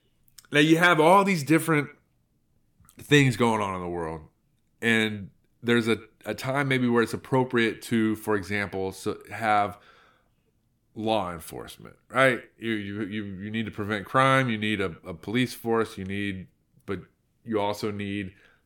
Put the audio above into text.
now you have all these different things going on in the world and there's a a time maybe where it's appropriate to, for example, so have law enforcement, right? You, you, you, you need to prevent crime. You need a, a police force. You need, but you also need